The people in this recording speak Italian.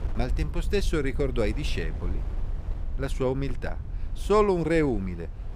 ma al tempo stesso ricordò ai discepoli la sua umiltà. Solo un re umile